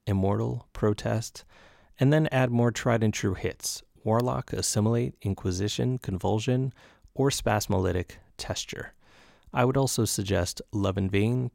Immortal, Protest, and then add more tried and true hits. Warlock, Assimilate, Inquisition, Convulsion, or Spasmolytic, texture. I would also suggest Love in Vain,